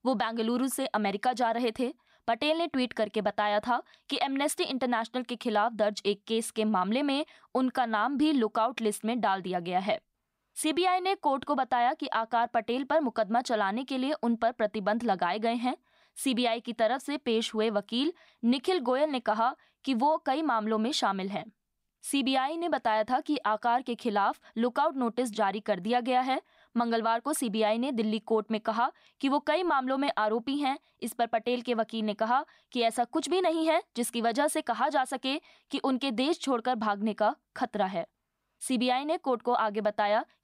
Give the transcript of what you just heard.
वो बेंगलुरु से अमेरिका जा रहे थे पटेल ने ट्वीट करके बताया था कि एमनेस्टी इंटरनेशनल के खिलाफ दर्ज एक केस के मामले में उनका नाम भी लुकआउट लिस्ट में डाल दिया गया है सीबीआई ने कोर्ट को बताया कि आकार पटेल पर मुकदमा चलाने के लिए उन पर प्रतिबंध लगाए गए हैं सीबीआई की तरफ से पेश हुए वकील निखिल गोयल ने कहा कि वो कई मामलों में शामिल हैं सीबीआई ने बताया था कि आकार के खिलाफ लुकआउट नोटिस जारी कर दिया गया है मंगलवार को सीबीआई ने दिल्ली कोर्ट में कहा कि वो कई मामलों में आरोपी हैं इस पर पटेल के वकील ने कहा कि ऐसा कुछ भी नहीं है जिसकी वजह से कहा जा सके कि उनके देश छोड़कर भागने का खतरा है सीबीआई ने कोर्ट को आगे बताया